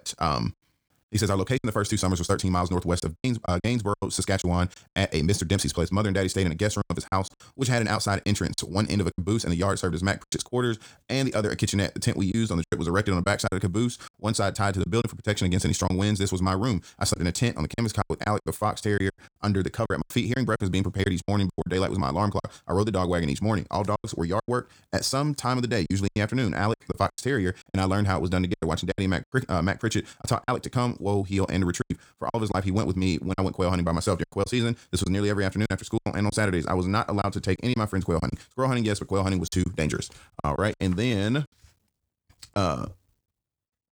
um he says our location the first two summers was thirteen miles northwest of Gaines, uh, Gainesboro, Saskatchewan, at a Mister Dempsey's place. Mother and Daddy stayed in a guest room of his house, which had an outside entrance. One end of a caboose and the yard served as Mac Pritchett's quarters, and the other a kitchenette. The tent we used on the trip was erected on the back side of the caboose. One side tied to the building for protection against any strong winds this was my room I slept in a tent on the canvas cot with Alec the fox terrier under the cover at my feet hearing breakfast being prepared each morning before daylight was my alarm clock I rode the dog wagon each morning all dogs were yard work at some time of the day, usually in the afternoon, Alec the fox terrier and I learned how it was done together. Watching Daddy and Mac uh, Mac Pritchett, I taught Alec to come, woe, heal, and to retrieve. For all of his life, he went with me when I went quail hunting by myself during quail season. This was nearly every afternoon after school and on Saturdays. I was not allowed to take any of my friends quail hunting. Squirrel hunting, yes, but quail hunting was too dangerous. All right, and then.